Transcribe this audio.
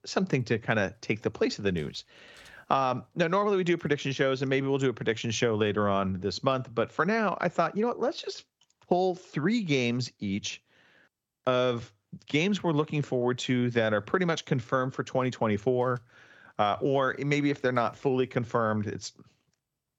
something to kind of take the place of the news. Um, now normally we do prediction shows and maybe we'll do a prediction show later on this month, but for now, I thought, you know what, let's just pull 3 games each of games we're looking forward to that are pretty much confirmed for 2024. Uh, or maybe if they're not fully confirmed, it's